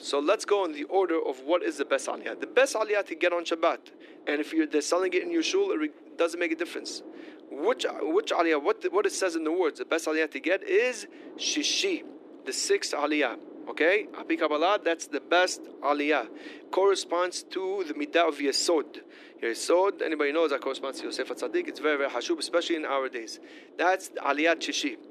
So let's go in the order of what is the best aliyah. The best aliyah to get on Shabbat, and if you're, they're selling it in your shul, it re- doesn't make a difference. Which, which aliyah, what, what it says in the words, the best aliyah to get is shishi, the sixth aliyah. Okay, that's the best Aliyah. Corresponds to the Mida of Yesod. Yesod, anybody knows that corresponds to Yosef at Sadiq. It's very, very Hashub, especially in our days. That's Aliyah Chishi.